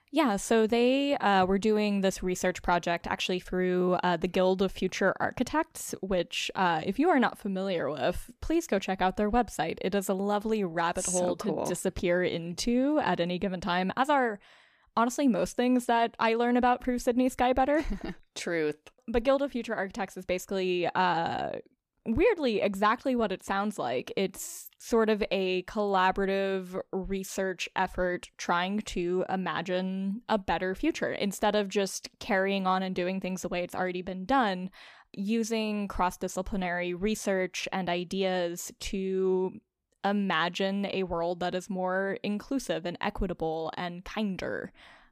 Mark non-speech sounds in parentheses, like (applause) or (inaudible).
yeah so they uh, were doing this research project actually through uh, the guild of future architects which uh, if you are not familiar with please go check out their website it is a lovely rabbit so hole to cool. disappear into at any given time as our Honestly, most things that I learn about prove Sydney Sky better. (laughs) Truth. But Guild of Future Architects is basically, uh, weirdly, exactly what it sounds like. It's sort of a collaborative research effort trying to imagine a better future. Instead of just carrying on and doing things the way it's already been done, using cross disciplinary research and ideas to imagine a world that is more inclusive and equitable and kinder